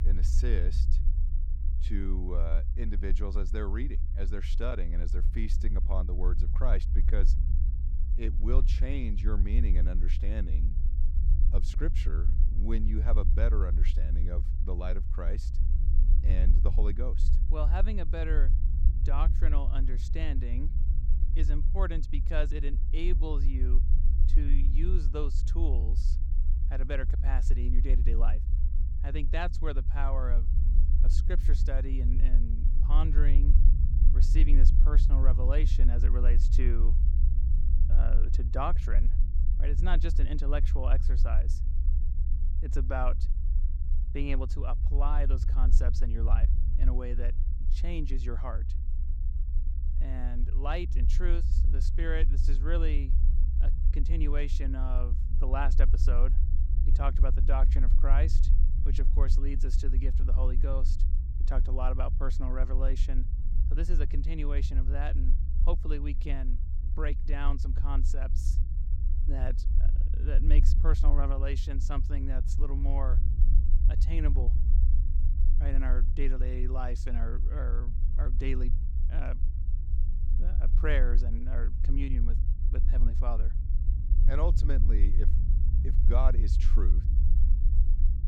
and assist to uh, individuals as they're reading as they're studying and as they're feasting upon the words of christ because it will change your meaning and understanding of scripture when you have a better understanding of the light of christ and the holy ghost. well having a better. Doctrinal understanding is important because it enables you to use those tools at a better capacity in your day to day life. I think that's where the power of, of scripture study and, and pondering, receiving this personal revelation as it relates to, uh, to doctrine, right? It's not just an intellectual exercise, it's about being able to apply those concepts in your life in a way that changes your heart and light and truth the spirit this is really a continuation of the last episode we talked about the doctrine of christ which of course leads us to the gift of the holy ghost we talked a lot about personal revelation so this is a continuation of that and hopefully we can break down some concepts that uh, that makes personal revelation something that's a little more attainable right in our day-to-day life and our, our our daily uh, uh, prayers and our communion with with heavenly father. and ultimately if if god is truth